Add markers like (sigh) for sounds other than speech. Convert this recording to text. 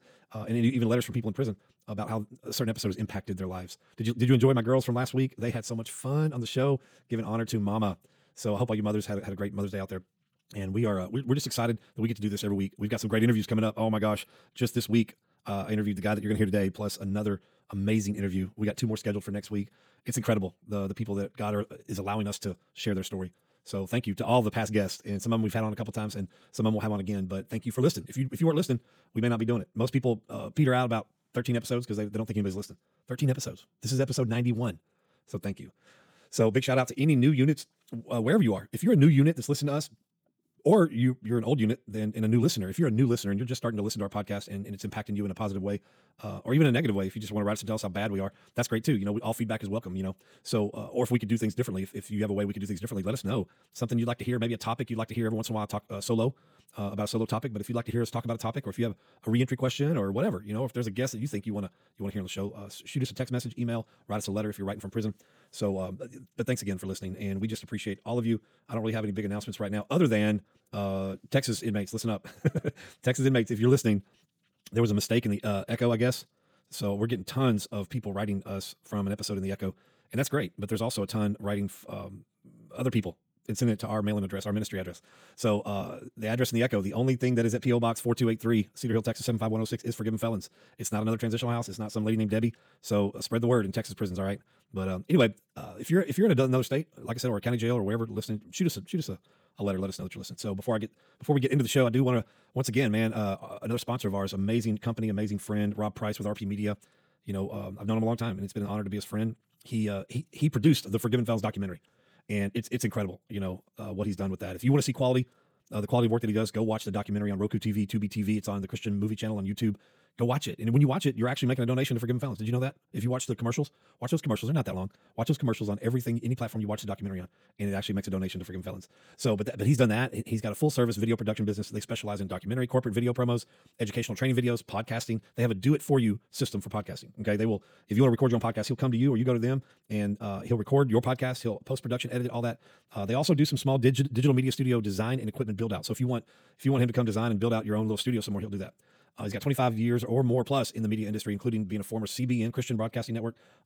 uh, and, and even letters from people in prison about how a certain episodes impacted their lives. Did you did you enjoy my girls from last week? They had so much fun on the show, giving honor to mama. So, I hope all you mothers had a had a great Mother's Day out there. And we are uh, we're, we're just excited that we get to do this every week. We've got some great interviews coming up. Oh my gosh, just this week uh, I interviewed the guy that you're going to hear today, plus another amazing interview. We got two more scheduled for next week. It's incredible the the people that God are, is allowing us to share their story. So thank you to all the past guests, and some of them we've had on a couple times, and some of them we'll have on again. But thank you for listening. If you if you weren't listening, we may not be doing it. Most people uh, peter out about 13 episodes because they, they don't think anybody's listening. 13 episodes. This is episode ninety one, so thank you. So big shout out to any new units uh, wherever you are. If you're a new unit that's listening to us, or you you're an old unit then and a new listener. If you're a new listener and you're just starting to listen to our podcast and and it's impacting you in a positive way, uh, or even a negative way, if you just want to write us and tell us how bad we are, that's great too. You know, we, all feedback is welcome. You know so uh, or if we could do things differently if, if you have a way we could do things differently let us know something you'd like to hear maybe a topic you'd like to hear every once in a while talk uh, solo uh, about a solo topic but if you'd like to hear us talk about a topic or if you have a reentry question or whatever you know if there's a guest that you think you want to you want to hear on the show uh, shoot us a text message email write us a letter if you're writing from prison so um, but thanks again for listening and we just appreciate all of you I don't really have any big announcements right now other than uh, Texas inmates. Listen up. (laughs) Texas inmates, if you're listening, there was a mistake in the uh, Echo, I guess. So we're getting tons of people writing us from an episode in the Echo. And that's great. But there's also a ton writing f- um, other people and sending it to our mailing address, our ministry address. So uh, the address and the echo. The only thing that is at PO Box four two eight three Cedar Hill Texas seven five one zero six is for felons. It's not another transitional house. It's not some lady named Debbie. So uh, spread the word in Texas prisons. All right. But um, anyway, uh, if you're if you're in a, another state, like I said, or a county jail or wherever listening, shoot us a, shoot us a a letter. Let us know that you're listening. So before I get before we get into the show, I do want to. Once again, man! Uh, another sponsor of ours, amazing company, amazing friend, Rob Price with RP Media. You know, um, I've known him a long time, and it's been an honor to be his friend. He uh, he he produced the Forgiven Fells documentary, and it's it's incredible. You know uh, what he's done with that. If you want to see quality, uh, the quality of work that he does, go watch the documentary on Roku TV, Tubi TV. It's on the Christian Movie Channel on YouTube go watch it and when you watch it you're actually making a donation to forgiven felons did you know that if you watch the commercials watch those commercials they're not that long watch those commercials on everything any platform you watch the documentary on and it actually makes a donation to forgiven felons so but that, but he's done that he's got a full service video production business they specialize in documentary corporate video promos educational training videos podcasting they have a do it for you system for podcasting okay they will if you want to record your own podcast, he'll come to you, or you go to them, and uh, he'll record your podcast. He'll post production edit it, all that. Uh, they also do some small digi- digital media studio design and equipment build out. So if you want, if you want him to come design and build out your own little studio somewhere, he'll do that. Uh, he's got twenty five years or more plus in the media industry, including being a former CBN Christian Broadcasting Network.